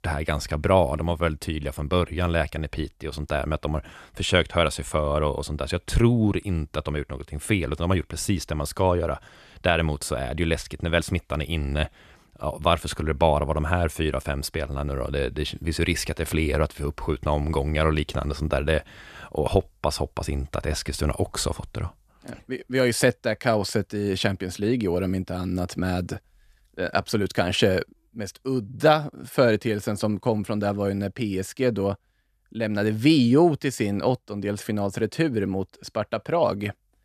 det här ganska bra. De har väldigt tydliga från början, läkaren i piti och sånt där, med att de har försökt höra sig för och, och sånt där. Så jag tror inte att de har gjort någonting fel, utan de har gjort precis det man ska göra. Däremot så är det ju läskigt när väl smittan är inne. Ja, varför skulle det bara vara de här fyra, fem spelarna nu då? Det, det, det finns ju risk att det är fler och att vi får uppskjutna omgångar och liknande. Och, sånt där. Det, och hoppas, hoppas inte att Eskilstuna också har fått det då. Ja, vi, vi har ju sett det här kaoset i Champions League i år, om inte annat med eh, absolut kanske mest udda företeelsen som kom från där var ju när PSG då lämnade Vio till sin åttondelsfinalsretur mot Sparta Prag